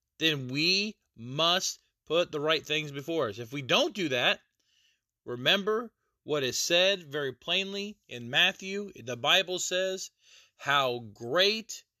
then we must put the right things before us. If we don't do that, remember what is said very plainly in Matthew. The Bible says, How great